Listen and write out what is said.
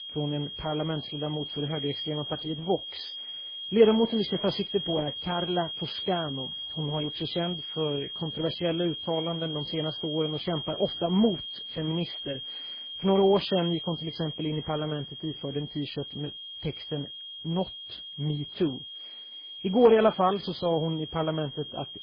från en parlamentsledamot för det högerextrema partiet Vox. Ledamoten vi ska ta sikte på är Carla Toscano. Hon har gjort sig känd för kontroversiella uttalanden de senaste åren och kämpar ofta mot feminister. För några år sedan gick hon till exempel in i parlamentet för en t-shirt med texten “Not Me Too”. Igår i alla fall så sa hon i parlamentet att